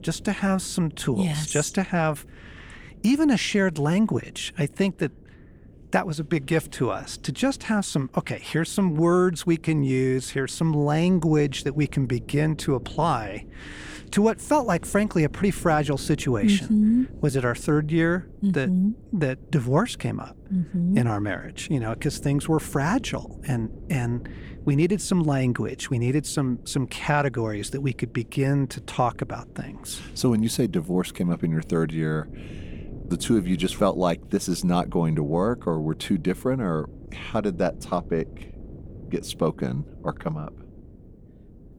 just to have some tools, yes. just to have even a shared language, I think that that was a big gift to us to just have some okay here's some words we can use here's some language that we can begin to apply to what felt like frankly a pretty fragile situation mm-hmm. was it our third year mm-hmm. that that divorce came up mm-hmm. in our marriage you know because things were fragile and and we needed some language we needed some some categories that we could begin to talk about things so when you say divorce came up in your third year the two of you just felt like this is not going to work, or we're too different, or how did that topic get spoken or come up?